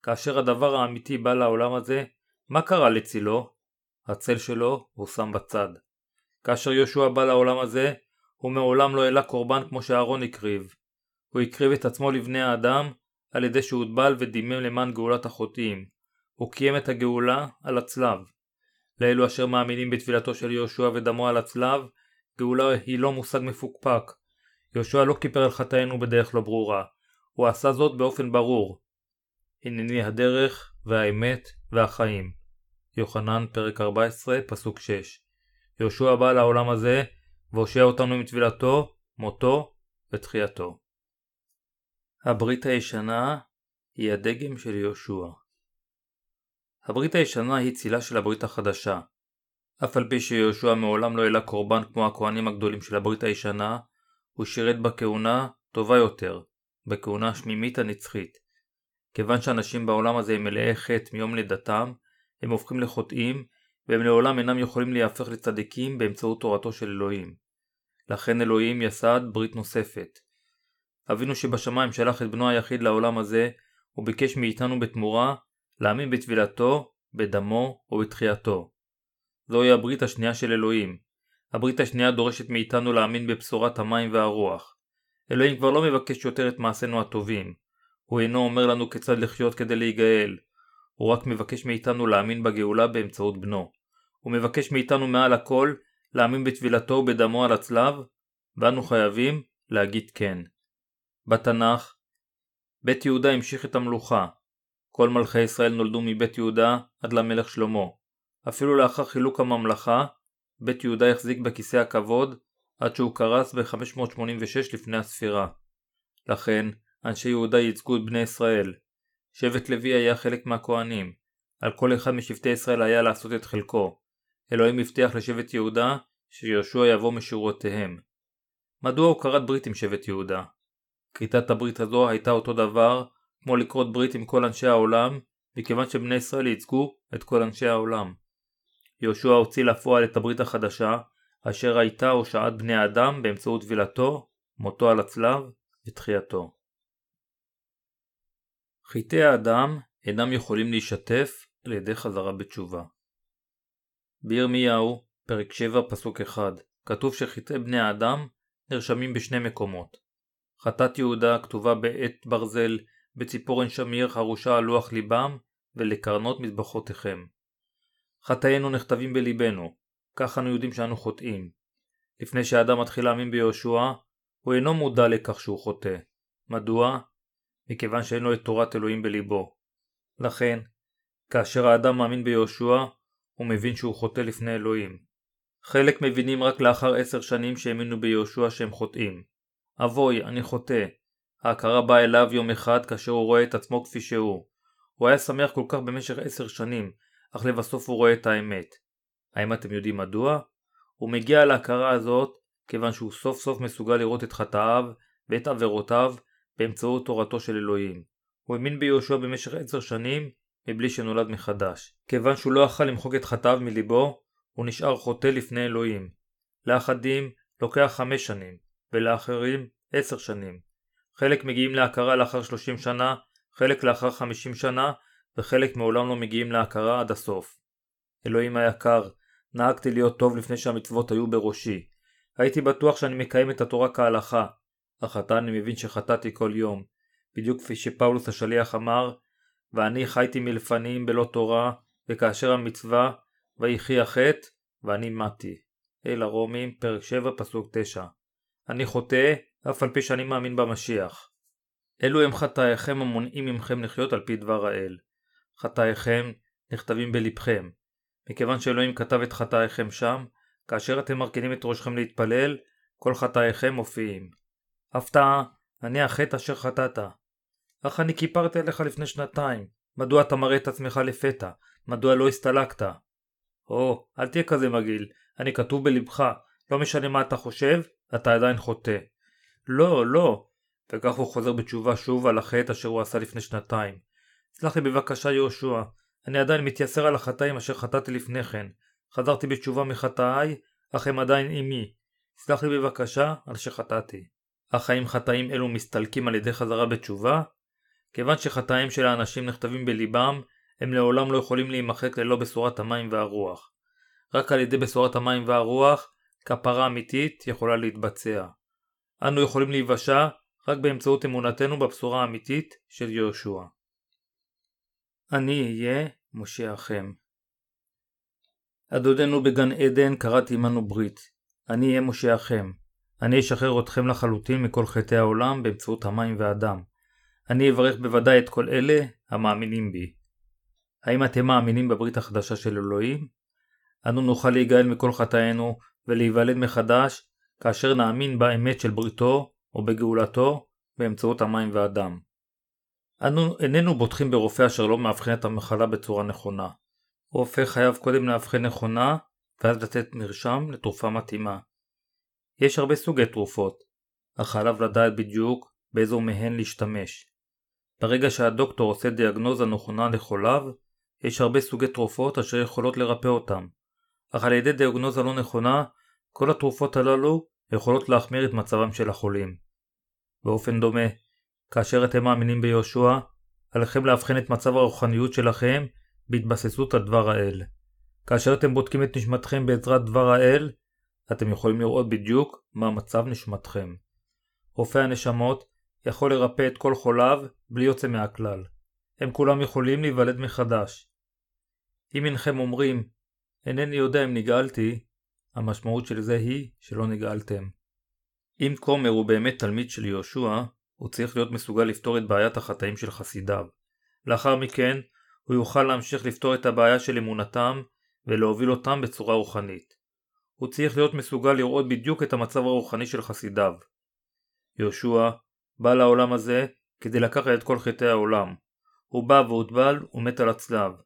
כאשר הדבר האמיתי בא לעולם הזה, מה קרה לצילו? הצל שלו הוא שם בצד. כאשר יהושע בא לעולם הזה, הוא מעולם לא העלה קורבן כמו שאהרון הקריב. הוא הקריב את עצמו לבני האדם על ידי שהוטבל ודימם למען גאולת החוטאים. הוא קיים את הגאולה על הצלב. לאלו אשר מאמינים בתפילתו של יהושע ודמו על הצלב, גאולה היא לא מושג מפוקפק. יהושע לא כיפר על חטאינו בדרך לא ברורה. הוא עשה זאת באופן ברור. הנני הדרך והאמת והחיים. יוחנן פרק 14 פסוק 6 יהושע בא לעולם הזה והושע אותנו עם טבילתו, מותו ותחייתו. הברית הישנה היא הדגם של יהושע. הברית הישנה היא צילה של הברית החדשה. אף על פי שיהושע מעולם לא העלה קורבן כמו הכוהנים הגדולים של הברית הישנה, הוא שירת בכהונה טובה יותר, בכהונה השמימית הנצחית. כיוון שאנשים בעולם הזה הם מלאי חטא מיום לידתם, הם הופכים לחוטאים, והם לעולם אינם יכולים להיהפך לצדיקים באמצעות תורתו של אלוהים. לכן אלוהים יסד ברית נוספת. אבינו שבשמיים שלח את בנו היחיד לעולם הזה, הוא ביקש מאיתנו בתמורה, להאמין בתבילתו, בדמו ובתחייתו. זוהי הברית השנייה של אלוהים. הברית השנייה דורשת מאיתנו להאמין בבשורת המים והרוח. אלוהים כבר לא מבקש יותר את מעשינו הטובים. הוא אינו אומר לנו כיצד לחיות כדי להיגאל, הוא רק מבקש מאיתנו להאמין בגאולה באמצעות בנו. הוא מבקש מאיתנו מעל הכל להאמין בטבילתו ובדמו על הצלב, ואנו חייבים להגיד כן. בתנ״ך, בית יהודה המשיך את המלוכה. כל מלכי ישראל נולדו מבית יהודה עד למלך שלמה. אפילו לאחר חילוק הממלכה, בית יהודה יחזיק בכיסא הכבוד עד שהוא קרס ב-586 לפני הספירה. לכן, אנשי יהודה ייצגו את בני ישראל. שבט לוי היה חלק מהכוהנים, על כל אחד משבטי ישראל היה לעשות את חלקו. אלוהים הבטיח לשבט יהודה שיהושע יבוא משורותיהם. מדוע הוקרת ברית עם שבט יהודה? כיתת הברית הזו הייתה אותו דבר כמו לכרות ברית עם כל אנשי העולם, מכיוון שבני ישראל ייצגו את כל אנשי העולם. יהושע הוציא לפועל את הברית החדשה, אשר הייתה הושעת בני אדם באמצעות וילתו, מותו על הצלב ותחייתו. חטאי האדם אינם יכולים להישתף על ידי חזרה בתשובה. בירמיהו, פרק 7, פסוק 1, כתוב שחטאי בני האדם נרשמים בשני מקומות. חטאת יהודה כתובה בעת ברזל, בציפורן שמיר חרושה על לוח ליבם ולקרנות מזבחותיכם. חטאינו נכתבים בלבנו, כך אנו יודעים שאנו חוטאים. לפני שהאדם מתחיל להאמין ביהושע, הוא אינו מודע לכך שהוא חוטא. מדוע? מכיוון שאין לו את תורת אלוהים בליבו. לכן, כאשר האדם מאמין ביהושע, הוא מבין שהוא חוטא לפני אלוהים. חלק מבינים רק לאחר עשר שנים שהאמינו ביהושע שהם חוטאים. אבוי, אני חוטא. ההכרה באה אליו יום אחד כאשר הוא רואה את עצמו כפי שהוא. הוא היה שמח כל כך במשך עשר שנים, אך לבסוף הוא רואה את האמת. האם אתם יודעים מדוע? הוא מגיע להכרה הזאת כיוון שהוא סוף סוף מסוגל לראות את חטאיו ואת עבירותיו, באמצעות תורתו של אלוהים. הוא האמין ביהושע במשך עשר שנים מבלי שנולד מחדש. כיוון שהוא לא יכול למחוק את חטאיו מליבו, הוא נשאר חוטא לפני אלוהים. לאחדים לוקח חמש שנים, ולאחרים עשר שנים. חלק מגיעים להכרה לאחר שלושים שנה, חלק לאחר חמישים שנה, וחלק מעולם לא מגיעים להכרה עד הסוף. אלוהים היקר, נהגתי להיות טוב לפני שהמצוות היו בראשי. הייתי בטוח שאני מקיים את התורה כהלכה. החתן, אני מבין שחטאתי כל יום, בדיוק כפי שפאולוס השליח אמר ואני חייתי מלפנים בלא תורה וכאשר המצווה ויחי החטא ואני מתי. אל הרומים פרק 7 פסוק 9 אני חוטא, אף על פי שאני מאמין במשיח. אלו הם חטאיכם המונעים ממכם לחיות על פי דבר האל. חטאיכם נכתבים בלבכם. מכיוון שאלוהים כתב את חטאיכם שם, כאשר אתם מרכינים את ראשכם להתפלל, כל חטאיכם מופיעים. הפתעה, אני החטא אשר חטאת. אך אני כיפרתי אליך לפני שנתיים. מדוע אתה מראה את עצמך לפתע? מדוע לא הסתלקת? או, אל תהיה כזה מגעיל. אני כתוב בלבך. לא משנה מה אתה חושב, אתה עדיין חוטא. לא, לא. וכך הוא חוזר בתשובה שוב על החטא אשר הוא עשה לפני שנתיים. סלח לי בבקשה יהושע. אני עדיין מתייסר על החטאים אשר חטאתי לפני כן. חזרתי בתשובה מחטאיי, אך הם עדיין עימי. סלח לי בבקשה על שחטאתי. אך האם חטאים אלו מסתלקים על ידי חזרה בתשובה? כיוון שחטאים של האנשים נכתבים בליבם, הם לעולם לא יכולים להימחק ללא בשורת המים והרוח. רק על ידי בשורת המים והרוח, כפרה אמיתית יכולה להתבצע. אנו יכולים להיוושע רק באמצעות אמונתנו בבשורה האמיתית של יהושע. אני אהיה משה אחם. עד בגן עדן קראתי עמנו ברית. אני אהיה משה אחם. אני אשחרר אתכם לחלוטין מכל חטאי העולם באמצעות המים והדם. אני אברך בוודאי את כל אלה המאמינים בי. האם אתם מאמינים בברית החדשה של אלוהים? אנו נוכל להיגאל מכל חטאינו ולהיוולד מחדש כאשר נאמין באמת של בריתו או בגאולתו באמצעות המים והדם. אנו איננו בוטחים ברופא אשר לא מאבחן את המחלה בצורה נכונה. רופא חייב קודם לאבחן נכונה ואז לתת מרשם לתרופה מתאימה. יש הרבה סוגי תרופות, אך עליו לדעת בדיוק באיזו מהן להשתמש. ברגע שהדוקטור עושה דיאגנוזה נכונה לחוליו, יש הרבה סוגי תרופות אשר יכולות לרפא אותם, אך על ידי דיאגנוזה לא נכונה, כל התרופות הללו יכולות להחמיר את מצבם של החולים. באופן דומה, כאשר אתם מאמינים ביהושע, עליכם לאבחן את מצב הרוחניות שלכם בהתבססות על דבר האל. כאשר אתם בודקים את נשמתכם בעזרת דבר האל, אתם יכולים לראות בדיוק מה מצב נשמתכם. רופא הנשמות יכול לרפא את כל חוליו בלי יוצא מהכלל. הם כולם יכולים להיוולד מחדש. אם אינכם אומרים אינני יודע אם נגאלתי, המשמעות של זה היא שלא נגאלתם. אם כומר הוא באמת תלמיד של יהושע, הוא צריך להיות מסוגל לפתור את בעיית החטאים של חסידיו. לאחר מכן הוא יוכל להמשיך לפתור את הבעיה של אמונתם ולהוביל אותם בצורה רוחנית. הוא צריך להיות מסוגל לראות בדיוק את המצב הרוחני של חסידיו. יהושע בא לעולם הזה כדי לקחת את כל חטאי העולם. הוא בא והוטבל ומת על הצדיו.